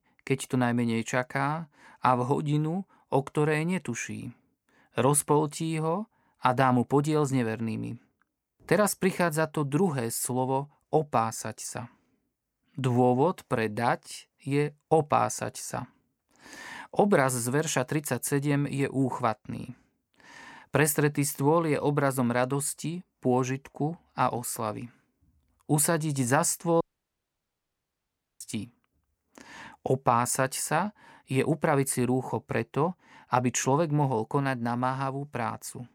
keď to najmenej čaká, a v hodinu, o ktorej netuší. Rozpoltí ho a dá mu podiel s nevernými. Teraz prichádza to druhé slovo opásať sa. Dôvod predať je opásať sa. Obraz z verša 37 je úchvatný. Prestretý stôl je obrazom radosti, pôžitku a oslavy. Usadiť za stôl cti. Opásať sa je upraviť si rúcho preto, aby človek mohol konať namáhavú prácu